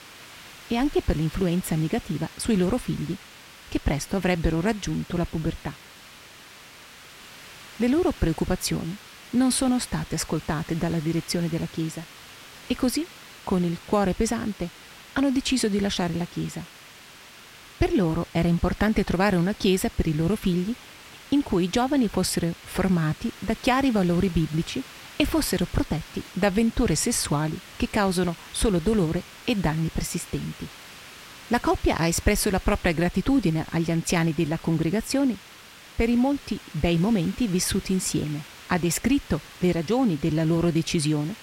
e anche per l'influenza negativa sui loro figli che presto avrebbero raggiunto la pubertà. Le loro preoccupazioni non sono state ascoltate dalla direzione della Chiesa. E così, con il cuore pesante, hanno deciso di lasciare la Chiesa. Per loro era importante trovare una Chiesa per i loro figli in cui i giovani fossero formati da chiari valori biblici e fossero protetti da avventure sessuali che causano solo dolore e danni persistenti. La coppia ha espresso la propria gratitudine agli anziani della congregazione per i molti bei momenti vissuti insieme ha descritto le ragioni della loro decisione